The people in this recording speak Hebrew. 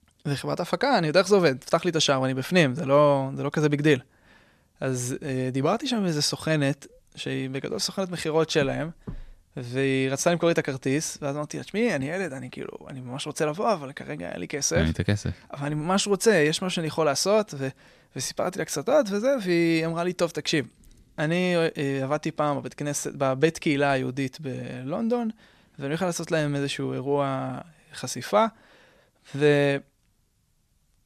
וחברת ההפקה, אני יודע איך זה עובד, תפתח לי את השאר, אני בפנים, זה לא, זה לא כזה ביג דיל. אז uh, דיברתי שם איזה סוכנת, שהיא בגדול סוכנת מכירות שלהם. והיא רצתה למכור את הכרטיס, ואז אמרתי לה, תשמעי, אני ילד, אני כאילו, אני ממש רוצה לבוא, אבל כרגע היה לי כסף. היה לי את הכסף. אבל אני ממש רוצה, יש משהו שאני יכול לעשות, וסיפרתי לה קצת עוד וזה, והיא אמרה לי, טוב, תקשיב, אני עבדתי פעם בבית כנסת, בבית קהילה היהודית בלונדון, ואני יכול לעשות להם איזשהו אירוע חשיפה,